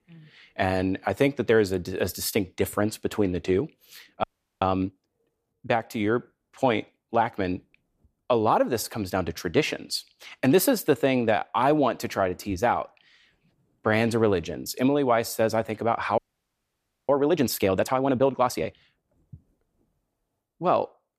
And I think that there is a, a distinct difference between the two. Um, back to your point, Lackman, a lot of this comes down to traditions, and this is the thing that I want to try to tease out: brands or religions. Emily Weiss says, I think about how are religions scaled. That's how I want to build Glossier. Well,